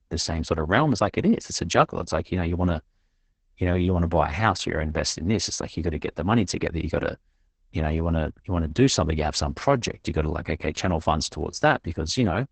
the same sort of realm is like it is. It's a juggle. It's like you know, you want to, you know, you want to buy a house or you're investing in this. It's like you got to get the money together. You got to, you know, you want to you want to do something. You have some project. You got to like okay, channel funds towards that because you know